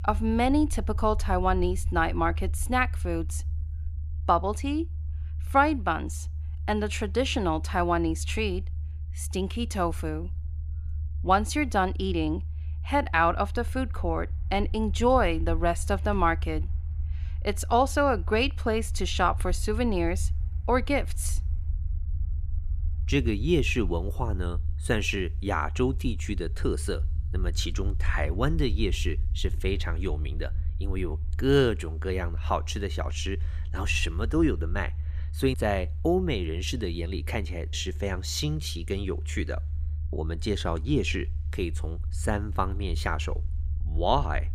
of many typical taiwanese night market snack foods bubble tea fried buns and the traditional taiwanese treat stinky tofu once you're done eating head out of the food court, and enjoy the rest of the market. It's also a great place to shop for souvenirs or gifts. 这个夜市文化呢,算是亚洲地区的特色。那么其中台湾的夜市是非常有名的,因为有各种各样好吃的小吃,然后什么都有的卖。所以在欧美人士的眼里看起来是非常新奇跟有趣的。我们介绍夜市。可以从三方面下手。Why,